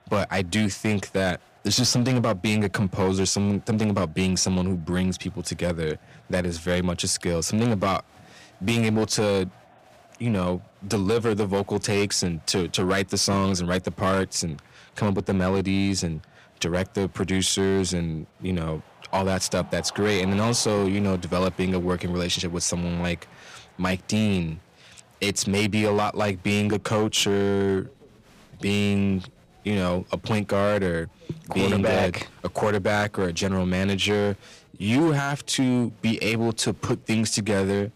But I do think that there's just something about being a composer, some, something about being someone who brings people together that is very much a skill, something about being able to you know, deliver the vocal takes and to to write the songs and write the parts and come up with the melodies and direct the producers and, you know, all that stuff. That's great. And then also, you know, developing a working relationship with someone like Mike Dean. It's maybe a lot like being a coach or being you know a point guard or being quarterback. A, a quarterback or a general manager you have to be able to put things together